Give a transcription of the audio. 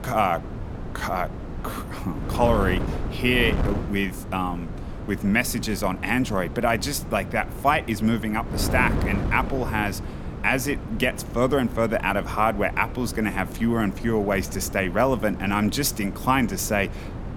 uh, uh, colliery here with um, with messages on Android. But I just like that fight is moving up the stack, and Apple has, as it gets further and further out of hardware, Apple's going to have fewer and fewer ways to stay relevant, and I'm just inclined to say,